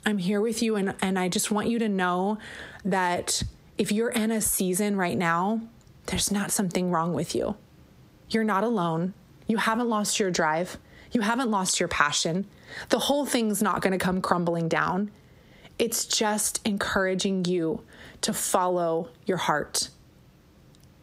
I'm here with you, and, and I just want you to know that if you're in a season right now, there's not something wrong with you. You're not alone. You haven't lost your drive. You haven't lost your passion. The whole thing's not going to come crumbling down. It's just encouraging you to follow your heart